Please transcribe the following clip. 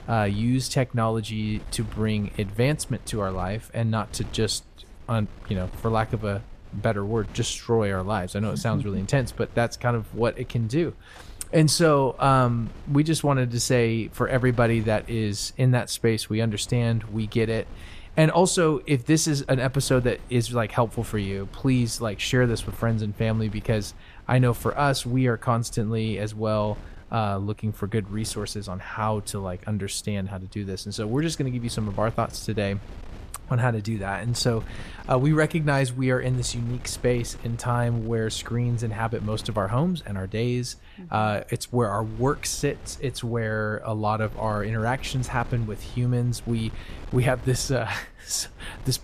uh, use technology to bring advancement to our life and not to just, um, you know, for lack of a better word, destroy our lives. I know it sounds really intense, but that's kind of what it can do. And so um, we just wanted to say for everybody that is in that space, we understand, we get it. And also, if this is an episode that is like helpful for you, please like share this with friends and family because I know for us, we are constantly as well. Looking for good resources on how to like understand how to do this. And so we're just going to give you some of our thoughts today. On how to do that, and so uh, we recognize we are in this unique space in time where screens inhabit most of our homes and our days. Mm-hmm. Uh, it's where our work sits. It's where a lot of our interactions happen with humans. We we have this uh, this